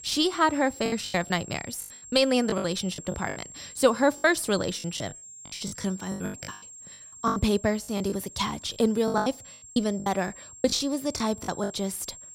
she had her fair share of nightmares, mainly in the relationship department. So, her first relationship, she just couldn't find the right guy. On paper, Sandy was a catch. In real life, even better. But she was the type that would just